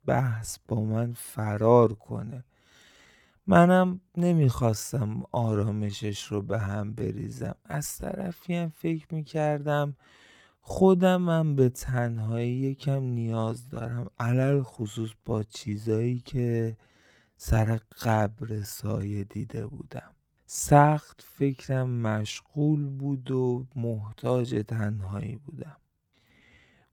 بحث با من فرار کنه منم نمیخواستم آرامشش رو به هم بریزم از طرفی هم فکر میکردم خودم هم به تنهایی یکم نیاز دارم علال خصوص با چیزایی که سر قبر سایه دیده بودم سخت فکرم مشغول بود و محتاج تنهایی بودم